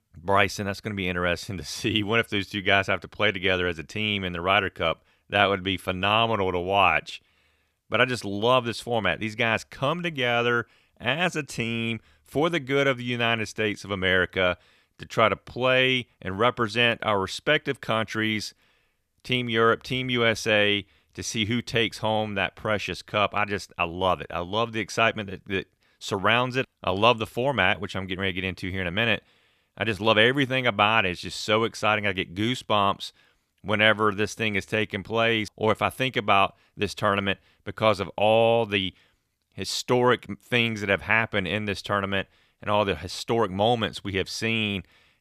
Bryson. That's going to be interesting to see. What if those two guys have to play together as a team in the Ryder Cup? That would be phenomenal to watch. But I just love this format. These guys come together as a team for the good of the United States of America to try to play and represent our respective countries, Team Europe, Team USA to see who takes home that precious cup i just i love it i love the excitement that, that surrounds it i love the format which i'm getting ready to get into here in a minute i just love everything about it it's just so exciting i get goosebumps whenever this thing is taking place or if i think about this tournament because of all the historic things that have happened in this tournament and all the historic moments we have seen